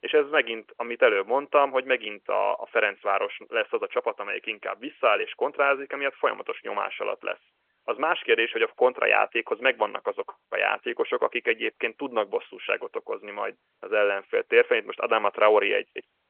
és ez megint, amit előbb mondtam, hogy megint a, a, Ferencváros lesz az a csapat, amelyik inkább visszaáll és kontrázik, amiatt folyamatos nyomás alatt lesz. Az más kérdés, hogy a kontrajátékhoz megvannak azok a játékosok, akik egyébként tudnak bosszúságot okozni majd az ellenfél térfenét. most Adama Traori egy, egy,